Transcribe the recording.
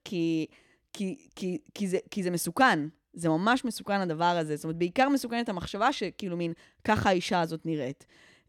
כי, כי, כי, כי, זה, כי זה מסוכן. זה ממש מסוכן הדבר הזה. זאת אומרת, בעיקר מסוכנת המחשבה שכאילו, מין, ככה האישה הזאת נראית.